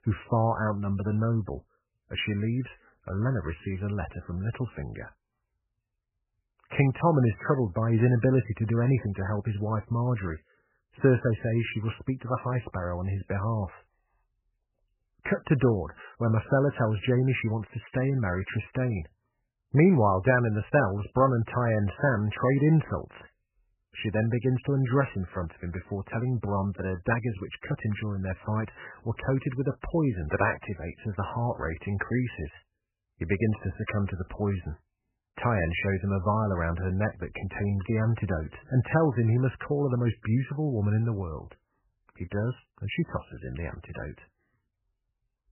who far outnumber the noble. As she leaves, Elena receives a letter from Littlefinger. King Tommen is troubled by his inability to do anything to help his wife Marjorie. Cersei says she will speak to the High Sparrow on his behalf. Cut to Dawn, where Marcella tells Jamie she wants to stay and marry Tristane. Meanwhile, down in the cells, Bronn and Tyen San trade insults. She then begins to undress in front of him before telling Bron that her daggers, which cut him during their fight, were coated with a poison that activates as the heart rate increases. He begins to succumb to the poison. Tyen shows him a vial around her neck that contains the antidote, and tells him he must call her the most beautiful woman in the world. He does, and she tosses him the antidote.